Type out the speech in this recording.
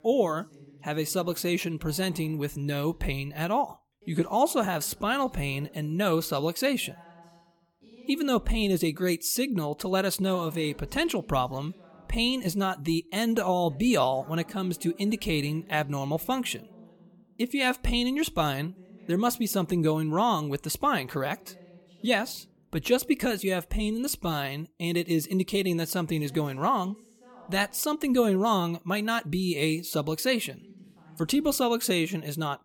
or have a subluxation presenting with no pain at all. You could also have spinal pain and no subluxation. Even though pain is a great signal to let us know of a potential problem, Pain is not the end all be all when it comes to indicating abnormal function. If you have pain in your spine, there must be something going wrong with the spine, correct? Yes, but just because you have pain in the spine and it is indicating that something is going wrong, that something going wrong might not be a subluxation. Vertebral subluxation is not